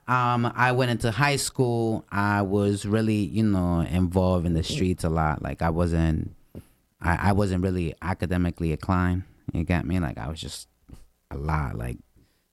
um i went into high school i was really you know involved in the streets a lot like i wasn't i, I wasn't really academically inclined You got me like i was just a lot like